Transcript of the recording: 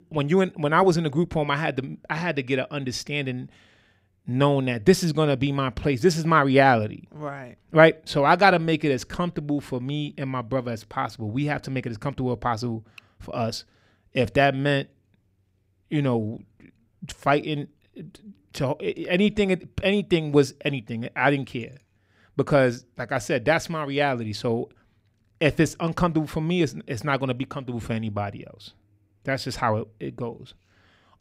when you and, when i was in the group home i had to i had to get an understanding knowing that this is gonna be my place this is my reality right right. so i gotta make it as comfortable for me and my brother as possible we have to make it as comfortable as possible for us if that meant you know fighting to, anything anything was anything I didn't care because like I said that's my reality so if it's uncomfortable for me it's, it's not going to be comfortable for anybody else that's just how it, it goes